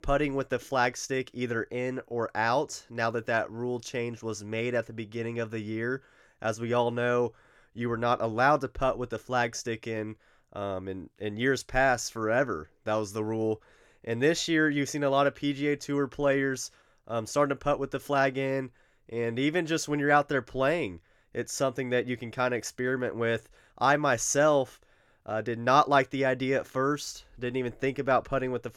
putting with the flagstick either in or out now that that rule change was made at the beginning of the year. As we all know, you were not allowed to putt with the flagstick in um, in, in years past forever. That was the rule. And this year you've seen a lot of PGA Tour players um, starting to putt with the flag in and even just when you're out there playing. It's something that you can kind of experiment with. I myself uh, did not like the idea at first, didn't even think about putting with the